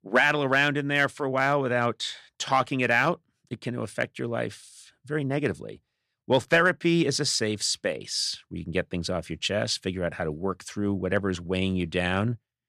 rattle around in there for a while without talking it out, it can affect your life very negatively. Well, therapy is a safe space where you can get things off your chest, figure out how to work through whatever is weighing you down.